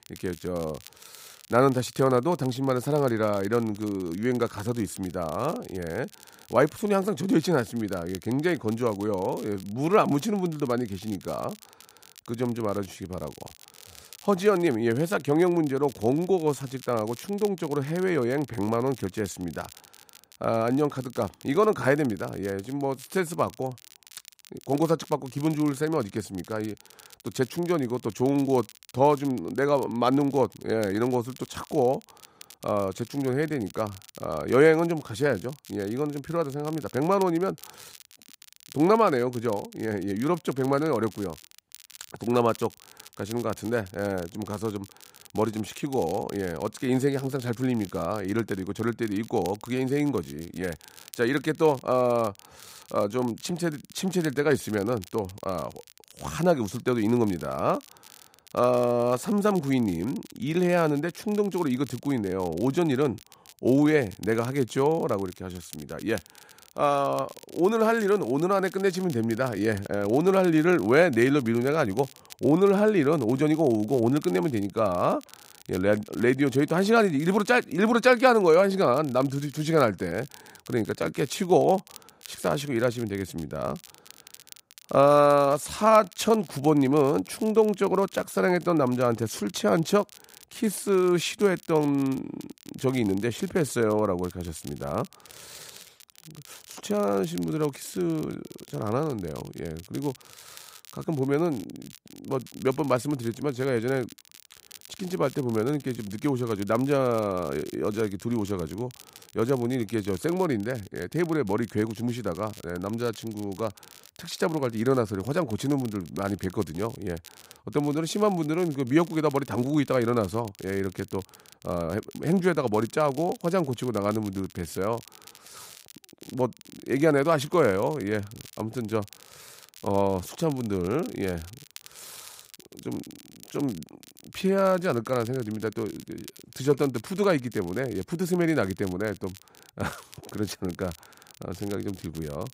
저 나는 다시 태어나도 당신만을 사랑하리라 이런 그 유행가 가사도 있습니다 예. 와이프 손이 항상 어절이지 않습니다. 예, 굉장히 건조하고요. 예, 물을 안 묻히는 분들도 많이 계시니까. 그점좀 알아주시기 바라고. 허지현님 예, 회사 경영 문제로 권고 사직당하고 충동적으로 해외여행 100만원 결제했습니다. 아, 안녕 카드값 이거는 가야됩니다. 예, 지금 뭐 스트레스 받고, 권고 사직받고 기분 좋을 셈이 어디 있겠습니까? 예, 또 재충전이고 또 좋은 곳, 더좀 내가 맞는 곳, 예, 이런 곳을 또 찾고, 어, 재충전 해야 되니까. 어, 여행은 좀 가셔야죠. 예, 이건좀 필요하다고 생각합니다. 100만 원이면 동남아네요. 그죠? 예, 예, 유럽 쪽 100만 원은 어렵고요. 동남아 쪽 가시는 것 같은데. 예, 좀 가서 좀 머리 좀 식히고. 예, 어떻게 인생이 항상 잘 풀립니까? 이럴 때도 있고 저럴 때도 있고 그게 인생인 거지. 예. 자, 이렇게 또어좀 어, 침체 침체될 때가 있으면은 또아 어, 환하게 웃을 때도 있는 겁니다. 어, 삼삼구이 님, 일해야 하는데 충동적으로 이거 듣고 있네요. 오전 일은 오후에 내가 하겠죠라고 이렇게 하셨습니다. 예. 아, 어, 오늘 할 일은 오늘 안에 끝내시면 됩니다. 예. 예. 오늘 할 일을 왜 내일로 미루냐가 아니고 오늘 할 일은 오전이고 오후고 오늘 끝내면 되니까. 예, 레디오 저희도 한 시간 일부러 짧 일부러 짧게 하는 거예요. 1시간. 남두두 두 시간 할 때. 그러니까 짧게 치고 식사하시고 일하시면 되겠습니다. 아, 4009번님은 충동적으로 짝사랑했던 남자한테 술 취한 척 키스 시도했던 적이 있는데 실패했어요. 라고 이렇게 하셨습니다. 술 취하신 분들하고 키스 잘안 하는데요. 예, 그리고 가끔 보면은 뭐몇번 말씀을 드렸지만 제가 예전에 치킨집 할때 보면은 이게좀 늦게 오셔가지고 남자 여자 이렇게 둘이 오셔가지고 여자분이 이렇게 저머리인데예 테이블에 머리 괴고 주무시다가 예, 남자친구가 택시 잡으러 갈때일어나서 화장 고치는 분들 많이 뵀거든요 예 어떤 분들은 심한 분들은 그 미역국에다 머리 담그고 있다가 일어나서 예 이렇게 또어 행주에다가 머리 짜고 화장 고치고 나가는 분들 뵀어요 뭐 얘기 안 해도 아실 거예요 예 아무튼 저어 숙찬분들 예좀좀 좀 피야 하지 않을까라는 생각듭니다. 또 드셨던 푸드가 있기 때문에 예, 푸드 스멜이 나기 때문에 또 아, 그렇지 않을까 생각이 좀 들고요.